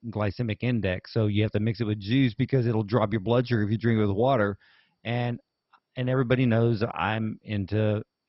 glycemic index. So you have to mix it with juice because it'll drop your blood sugar if you drink it with water. And And everybody knows I'm into.